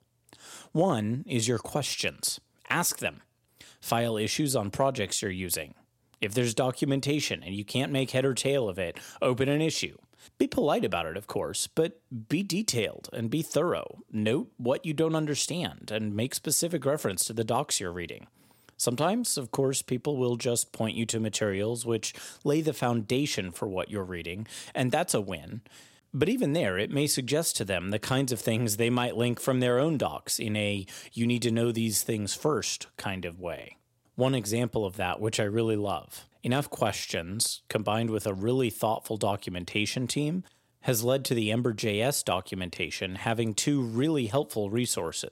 One is your questions. Ask them. File issues on projects you're using. If there's documentation and you can't make head or tail of it, open an issue. Be polite about it, of course, but be detailed and be thorough. Note what you don't understand and make specific reference to the docs you're reading. Sometimes, of course, people will just point you to materials which lay the foundation for what you're reading, and that's a win. But even there, it may suggest to them the kinds of things they might link from their own docs in a you need to know these things first kind of way. One example of that, which I really love, Enough Questions, combined with a really thoughtful documentation team, has led to the Ember.js documentation having two really helpful